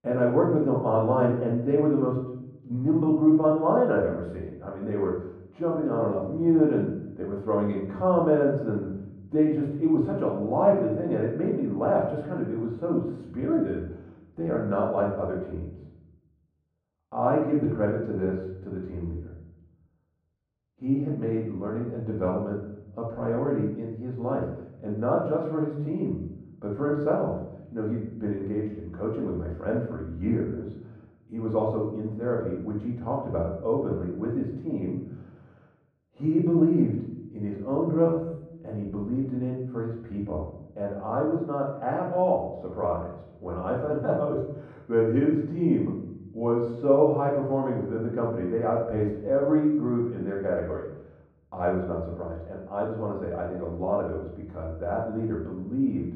and I worked with them online and they were the most Nimble group online, I've ever seen. I mean, they were jumping on and off mute and they were throwing in comments and they just, it was such a lively thing and it made me laugh. Just kind of, it was so spirited. They are not like other teams. I give the credit to this to the team leader. He had made learning and development a priority in his life and not just for his team, but for himself. You know, he'd been engaged in coaching with my friend for years he was also in therapy which he talked about openly with his team he believed in his own growth and he believed in it for his people and i was not at all surprised when i found out that his team was so high performing within the company they outpaced every group in their category i was not surprised and i just want to say i think a lot of it was because that leader believed